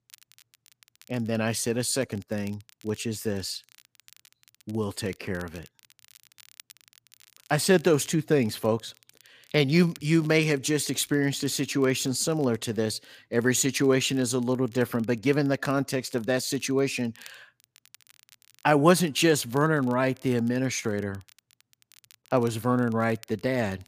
And then I said a second thing, which is this we'll take care of it. I said those two things, folks. And you you may have just experienced a situation similar to this. Every situation is a little different. But given the context of that situation, I wasn't just Vernon Wright, the administrator. I was Vernon Wright, the dad.